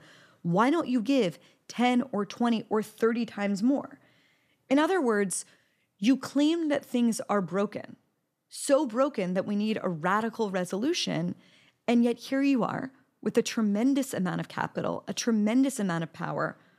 why don't you give 10 or 20 or 30 times more in other words you claim that things are broken so broken that we need a radical resolution, and yet here you are with a tremendous amount of capital, a tremendous amount of power.